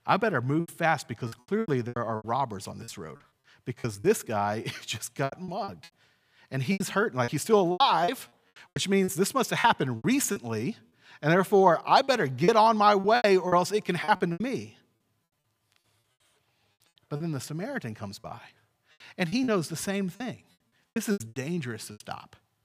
i better move fast because clearly there are robbers on this road because this guy just got mugged and he's hurting, like he's still alive, which means this must have happened recently, and therefore I better get on my way or else it can happen to me. But then the Samaritan comes by, and he knows the same thing. This is dangerous to stop.